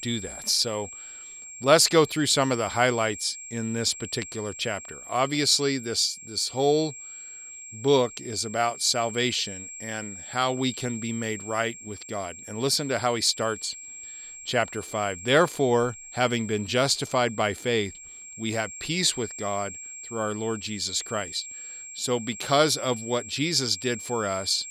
do that. So let's go through some of the highlights in this particular chapter obviously this, this whole book is about salvation and how we can be made right with god and listen to how he starts chapter five therefore having been justified by faith we have peace with god through our lord jesus christ so because of what jesus did for us